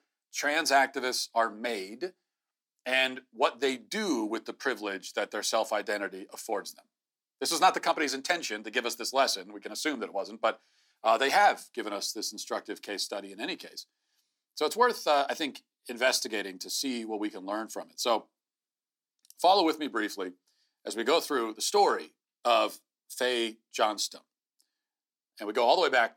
trans activists are made and what they do with the privilege that their self-identity affords them this is not the company's intention to give us this lesson we can assume that it wasn't but uh, they have given us this instructive case study in any case so it's worth uh, i think investigating to see what we can learn from it so follow with me briefly as we go through the story of faye johnstone and we go all the way back